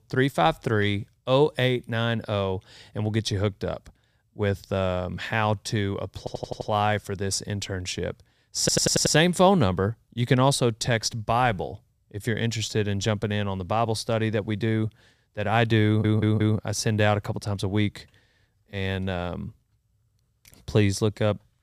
0890 and we'll get you hooked up with um, how to apply for this internship. Same phone number. You can also text Bible if you're interested in jumping in on the Bible study that we do. That I do, I send out a couple times a week. And um, please look up